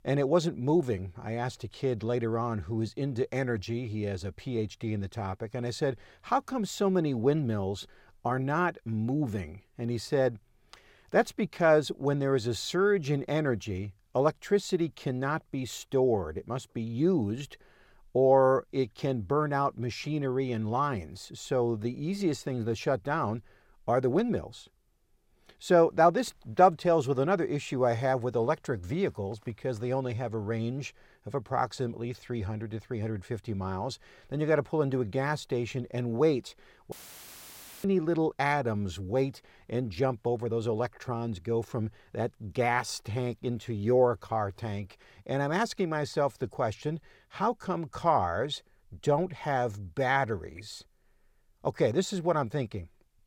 and it wasn't moving i asked a kid later on who is into energy he has a phd in the topic and i said how come so many windmills are not moving and he said that's because when there is a surge in energy electricity cannot be stored it must be used or it can burn out machinery and lines so the easiest things to shut down are the windmills so now this dovetails with another issue I have with electric vehicles because they only have a range of approximately 300 to 350 miles. Then you've got to pull into a gas station and wait while tiny little atoms wait and jump over those electrons, go from that gas tank into your car tank. And I'm asking myself the question how come cars don't have batteries? Okay, this is what I'm thinking.